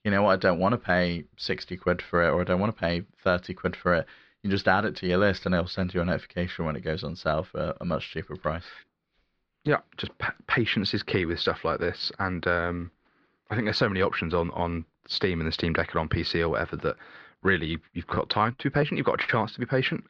you know what i don't want to pay 60 quid for it or i don't want to pay 30 quid for it you just add it to your list and it'll send you a notification when it goes on sale for a much cheaper price yeah just patience is key with stuff like this and um I think there's so many options on, on Steam and the Steam Deck or on PC or whatever that really you have got time to be patient, you've got a chance to be patient.